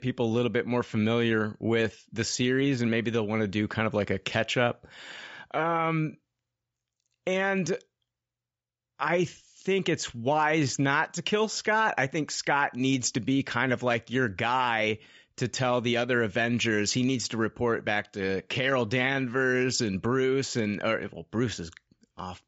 people a little bit more familiar with the series and maybe they'll want to do kind of like a catch up um, and i think it's wise not to kill scott i think scott needs to be kind of like your guy to tell the other avengers he needs to report back to carol danvers and bruce and or, well bruce is off